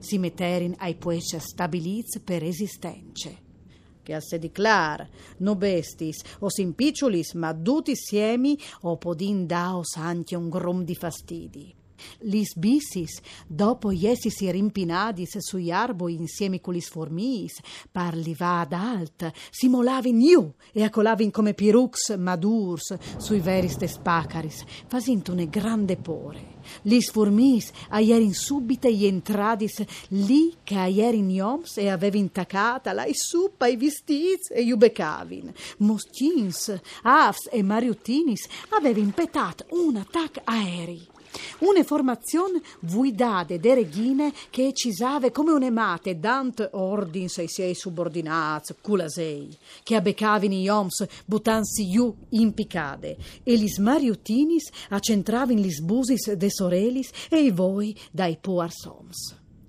si metterin ai pueci stabiliz per esistence Che se di klar, no bestis, os impicciulis, ma due siemi, o podin daos anche un grom di fastidi. L'isbissis, dopo essi si rimpinadis sui arboi insieme con colis formis, parli va ad alta, simolavin niu e accolavin come pirux madurs sui veris despacaris, facin tune grande pore. L'isformis a ayerin subite gli entradis li ca ieri yoms e aveva intacata la i supa i vistiz e jubecavin. Mostins, Afs e Mariutinis avevin petat un attac aeri. «Una formazione vui de regine che eccisave come unemate dant ordin sei sei subordinats culasei, che abbeccaveni i oms butansi in impiccate e li Mariutinis acentravin li sbusis de sorelis e i voi dai poars sons